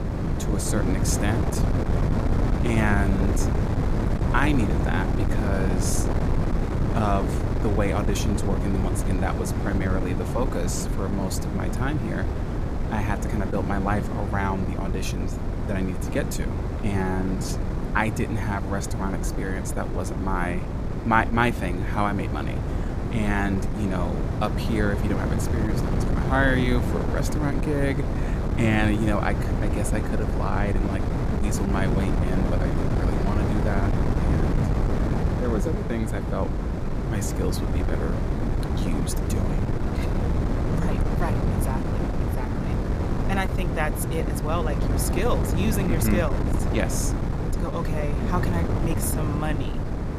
to a certain extent. Mm-hmm. And I needed that because of the way auditions work. And then once again, that was primarily the focus for most of my time here. I had to kind of build my life around the auditions that I needed to get to. And I didn't have restaurant experience. That wasn't my my my thing. How I made money. And you know, up here, if you don't have experience, no one's going to hire you for a restaurant gig. And you know, I, I guess I could have lied and like weaselled my way in, but I didn't really want to do that. And mm-hmm. there was other things I felt my skills would be better used doing. Right. Right. Exactly. Exactly and i think that's it as well like your skills using your mm-hmm. skills yes to go okay how can i make some money